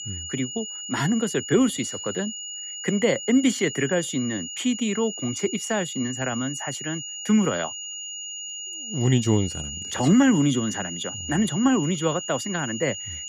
그리고 많은 것을 배울 수 있었거든. 근데 MBC에 들어갈 수 있는 PD로 공채 입사할 수 있는 사람은 사실은 드물어요. 운이 좋은 사람들. 정말 운이 좋은 사람이죠. 어. 나는 정말 운이 좋아갔다고 생각하는데